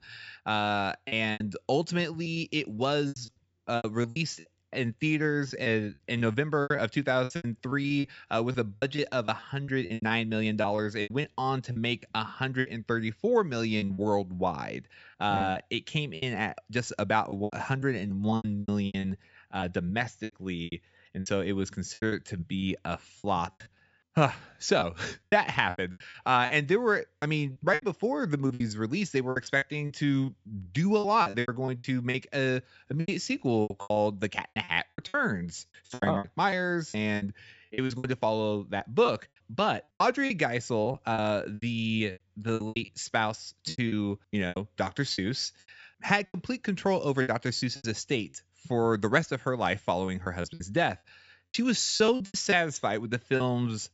Uh, and ultimately it was uh, released in theaters in, in November of 2003 uh, with a budget of $109 million. It went on to make $134 million worldwide. Uh, right. It came in at just about $101 million uh, domestically. And so it was considered to be a flop. Huh. so that happened uh, and there were I mean right before the movie's release they were expecting to do a lot they were going to make a immediate sequel called The Cat in the Hat Returns starring oh. Mike Myers and it was going to follow that book but Audrey Geisel uh, the the late spouse to you know Dr. Seuss had complete control over Dr. Seuss's estate for the rest of her life following her husband's death she was so dissatisfied with the film's